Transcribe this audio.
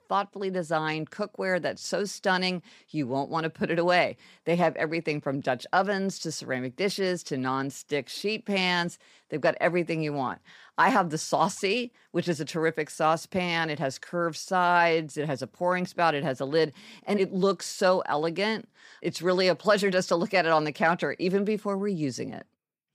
thoughtfully designed cookware that's so stunning, you won't want to put it away. They have everything from Dutch ovens to ceramic dishes to non stick sheet pans. They've got everything you want. I have the Saucy, which is a terrific saucepan. It has curved sides, it has a pouring spout, it has a lid, and it looks so elegant. It's really a pleasure just to look at it on the counter, even before we're using it.